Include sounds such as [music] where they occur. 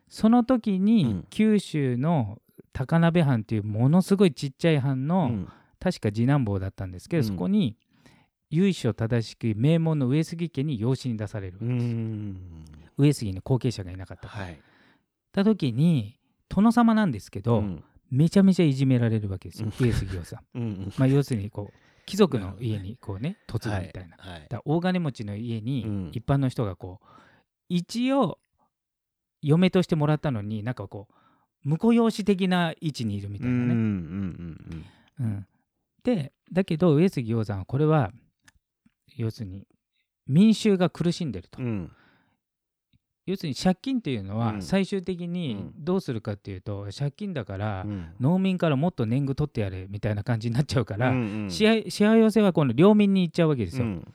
その時に九州の、うん高鍋藩というものすごいちっちゃい藩の、うん、確か次男坊だったんですけど、うん、そこに由緒正しく名門の上杉家に養子に出されるわけです。上杉に後継者がいなかったと、はい。たときに殿様なんですけど、うん、めちゃめちゃいじめられるわけですよ、うん、上杉をさん。[laughs] まあ要するにこう貴族の家にこうね [laughs] 突入みたいな、はいはい、大金持ちの家に一般の人がこう、うん、一応嫁としてもらったのになんかこう。無雇用紙的な位置にいるみたうん。でだけど上杉鷹山はこれは要するに民衆が苦しんでると、うん、要するに借金というのは最終的にどうするかっていうと借金だから農民からもっと年貢取ってやれみたいな感じになっちゃうから、うんうん、試,合試合要請はこの領民に行っちゃうわけです